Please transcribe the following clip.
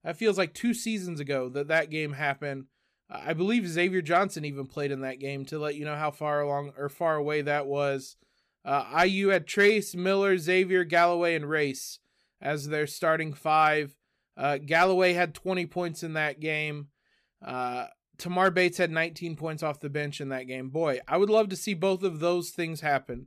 feels like two seasons ago that that game happened. Uh, I believe Xavier Johnson even played in that game to let you know how far along or far away that was. Uh, IU had Trace Miller, Xavier Galloway, and Race as their starting five. Uh, Galloway had twenty points in that game. Uh, Tamar Bates had 19 points off the bench in that game. Boy, I would love to see both of those things happen.